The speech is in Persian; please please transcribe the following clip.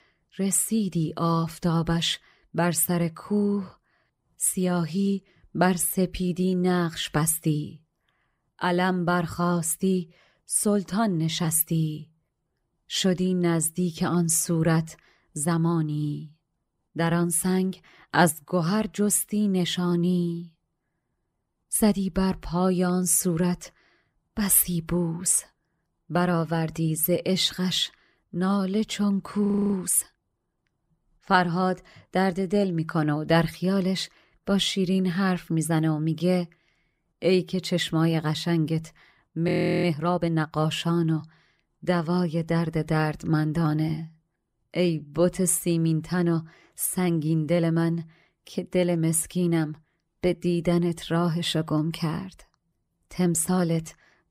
رسیدی آفتابش بر سر کوه سیاهی بر سپیدی نقش بستی علم برخواستی سلطان نشستی شدی نزدیک آن صورت زمانی در آن سنگ از گوهر جستی نشانی زدی بر پایان صورت بسی بوز. برآوردی ز عشقش ناله چون کوس فرهاد درد دل میکنه و در خیالش با شیرین حرف میزنه و میگه ای که چشمای قشنگت مهراب نقاشان و دوای درد درد مندانه ای بوت سیمین تن و سنگین دل من که دل مسکینم به دیدنت راهش را گم کرد تمثالت